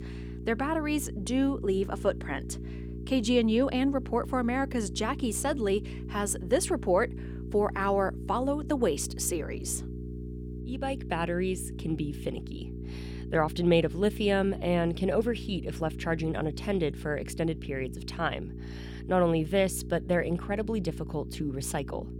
their batteries do leave a footprint. KGNU and Report for America's Jackie Sedley has this report. For our Follow the Waste series, e bike batteries can be finicky. They're often made of lithium and can overheat if left charging unattended for extended periods of time. Not only this, but they're incredibly difficult to recycle.